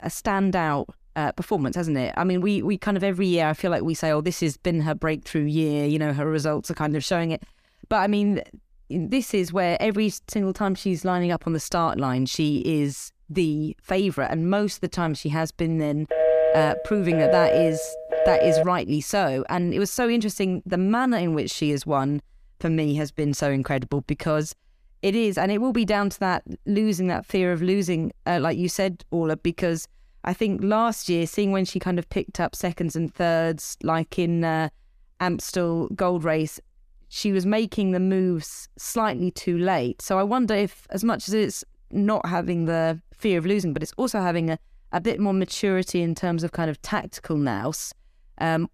a standout uh, performance, hasn't it? I mean, we we kind of every year I feel like we say, oh, this has been her breakthrough year. You know, her results are kind of showing it. But I mean. This is where every single time she's lining up on the start line, she is the favourite. And most of the time, she has been then uh, proving that that is, that is rightly so. And it was so interesting. The manner in which she has won for me has been so incredible because it is, and it will be down to that losing, that fear of losing, uh, like you said, Ola. Because I think last year, seeing when she kind of picked up seconds and thirds, like in uh, Amstel Gold Race she was making the moves slightly too late so i wonder if as much as it's not having the fear of losing but it's also having a, a bit more maturity in terms of kind of tactical nouse um,